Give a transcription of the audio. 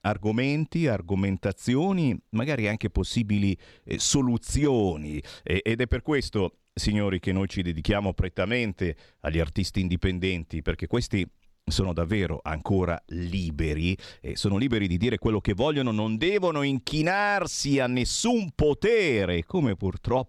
argomenti, argomentazioni, magari anche possibili eh, soluzioni. E, ed è per questo. Signori, che noi ci dedichiamo prettamente agli artisti indipendenti, perché questi. Sono davvero ancora liberi. e eh, Sono liberi di dire quello che vogliono, non devono inchinarsi a nessun potere. Come